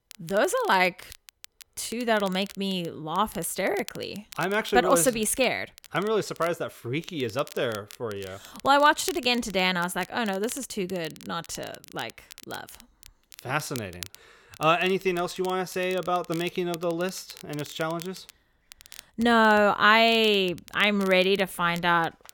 Those are like two that'll make me laugh hysterically. I'm actually, but really, also be scared. I'm really surprised that freaky is up there for you. Well, I watched it again today, and I was like, oh no, this is too good not to like love. Fascinating. Uh, anything else you want to say about the making of the list and its challenges? No, I I'm ready to find out